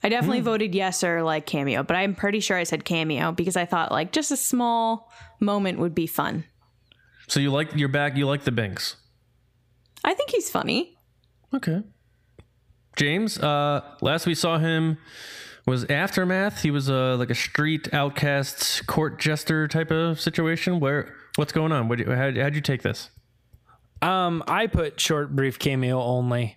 i definitely hmm. voted yes or like cameo but i'm pretty sure i said cameo because i thought like just a small moment would be fun so you like your back you like the binks? i think he's funny okay james uh last we saw him was aftermath he was a uh, like a street outcast court jester type of situation where what's going on What'd you, how'd, how'd you take this um i put short brief cameo only